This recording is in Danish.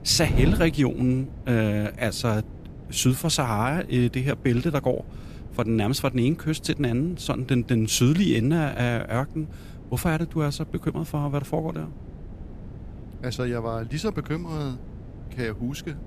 Sahelregionen, regionen øh, altså syd for Sahara, det her bælte, der går fra den, nærmest fra den ene kyst til den anden, sådan den, den sydlige ende af ørkenen. Hvorfor er det, du er så bekymret for, hvad der foregår der? Altså, jeg var lige så bekymret, kan jeg huske,